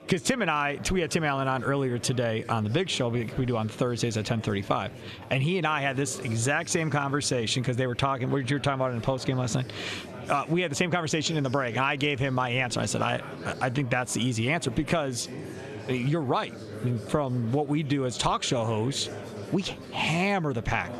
because Tim and I, we had Tim Allen on earlier today on the Big Show we, we do on Thursdays at ten thirty five, and he and I had this exact same conversation because they were talking. We were talking about it in a post game last night. Uh, we had the same conversation in the break. And I gave him my answer. I said, "I, I think that's the easy answer because you're right." I mean, from what we do as talk show hosts, we hammer the